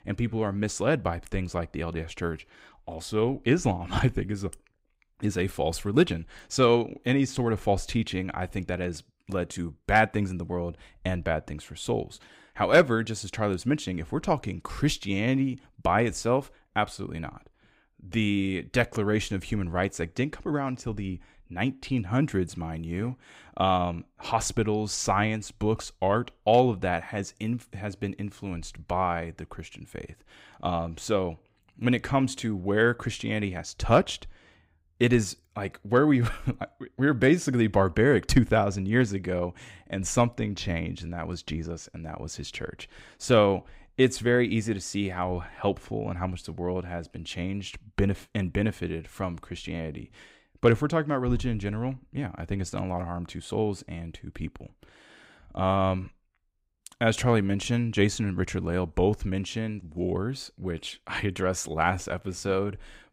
and people who are misled by things like the LDS church. Also, Islam, I think is a, is a false religion. So, any sort of false teaching, I think that is Led to bad things in the world and bad things for souls. However, just as Charlie was mentioning, if we're talking Christianity by itself, absolutely not. The Declaration of Human Rights, that like, didn't come around until the 1900s, mind you, um, hospitals, science, books, art, all of that has inf- has been influenced by the Christian faith. Um, so when it comes to where Christianity has touched, it is like where we, we were basically barbaric 2000 years ago and something changed and that was jesus and that was his church so it's very easy to see how helpful and how much the world has been changed and benefited from christianity but if we're talking about religion in general yeah i think it's done a lot of harm to souls and to people um, as charlie mentioned jason and richard lale both mentioned wars which i addressed last episode